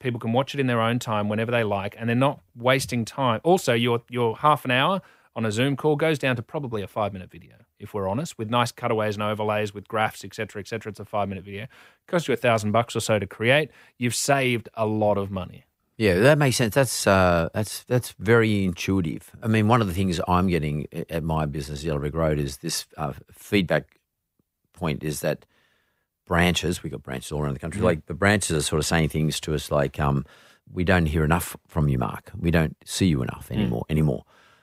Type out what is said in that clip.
People can watch it in their own time whenever they like, and they're not wasting time. Also, your your half an hour on a Zoom call goes down to probably a five minute video. If we're honest, with nice cutaways and overlays, with graphs, et cetera, et cetera, it's a five minute video. Cost you a thousand bucks or so to create. You've saved a lot of money. Yeah, that makes sense. That's uh, that's that's very intuitive. I mean, one of the things I'm getting at my business, Yellowbrick Road, is this uh, feedback point is that branches, we've got branches all around the country, mm. like the branches are sort of saying things to us like, um, we don't hear enough from you, Mark. We don't see you enough anymore. Mm. anymore.